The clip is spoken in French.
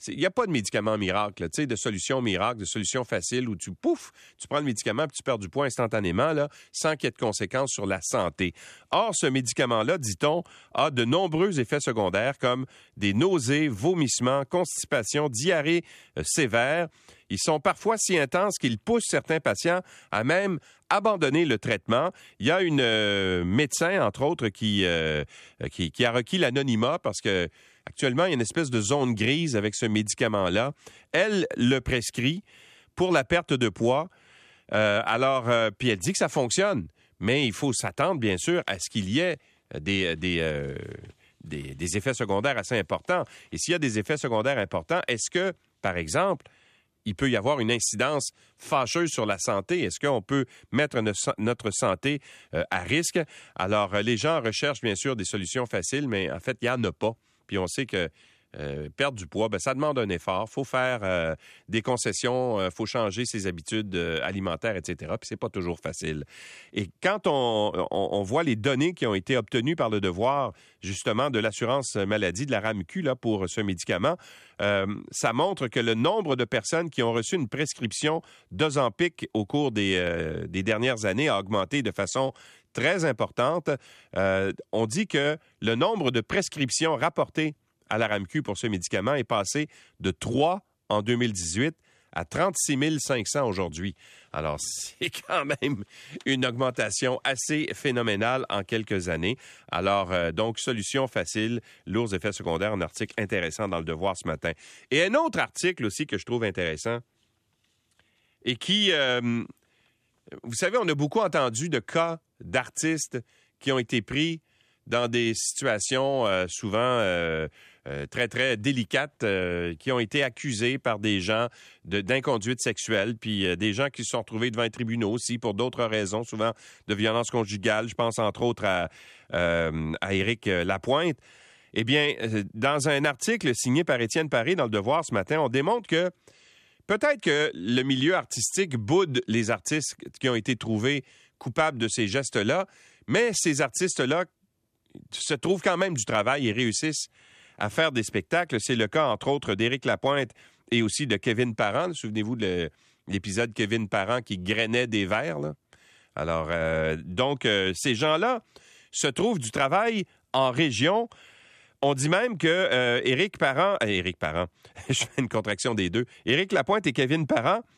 Il n'y a pas de médicament miracle, de solution miracle, de solution facile où tu pouf, tu prends le médicament et tu perds du poids instantanément là, sans qu'il y ait de conséquences sur la santé. Or, ce médicament-là, dit-on, a de nombreux effets secondaires comme des nausées, vomissements, constipations, diarrhées sévères. Ils sont parfois si intenses qu'ils poussent certains patients à même abandonner le traitement. Il y a une euh, médecin, entre autres, qui, euh, qui, qui a requis l'anonymat parce que actuellement, il y a une espèce de zone grise avec ce médicament-là. Elle le prescrit pour la perte de poids. Euh, alors, euh, puis elle dit que ça fonctionne, mais il faut s'attendre, bien sûr, à ce qu'il y ait des, des, euh, des, des effets secondaires assez importants. Et s'il y a des effets secondaires importants, est-ce que, par exemple, il peut y avoir une incidence fâcheuse sur la santé. Est-ce qu'on peut mettre notre santé à risque? Alors, les gens recherchent, bien sûr, des solutions faciles, mais en fait, il n'y en a pas. Puis on sait que euh, perdre du poids, ben, ça demande un effort. faut faire euh, des concessions, il euh, faut changer ses habitudes euh, alimentaires, etc. Et ce n'est pas toujours facile. Et quand on, on, on voit les données qui ont été obtenues par le devoir, justement, de l'assurance maladie, de la RAMQ là, pour ce médicament, euh, ça montre que le nombre de personnes qui ont reçu une prescription d'ozampic au cours des, euh, des dernières années a augmenté de façon très importante. Euh, on dit que le nombre de prescriptions rapportées à la RAMQ pour ce médicament est passé de 3 en 2018 à 36 500 aujourd'hui. Alors c'est quand même une augmentation assez phénoménale en quelques années. Alors euh, donc solution facile, lourds effets secondaires, un article intéressant dans le Devoir ce matin. Et un autre article aussi que je trouve intéressant et qui. Euh, vous savez, on a beaucoup entendu de cas d'artistes qui ont été pris dans des situations euh, souvent... Euh, euh, très très délicates, euh, qui ont été accusées par des gens de, d'inconduite sexuelle, puis euh, des gens qui se sont retrouvés devant un tribunal aussi pour d'autres raisons, souvent de violence conjugales, je pense entre autres à euh, à Eric Lapointe. Eh bien, euh, dans un article signé par Étienne Paris dans le Devoir ce matin, on démontre que peut-être que le milieu artistique boude les artistes qui ont été trouvés coupables de ces gestes-là, mais ces artistes-là se trouvent quand même du travail et réussissent à faire des spectacles, c'est le cas entre autres d'Éric Lapointe et aussi de Kevin Parent. Souvenez-vous de l'épisode Kevin Parent qui grainait des verres. Alors euh, donc euh, ces gens-là se trouvent du travail en région. On dit même que euh, Éric Parent, euh, Éric Parent, je fais une contraction des deux. Éric Lapointe et Kevin Parent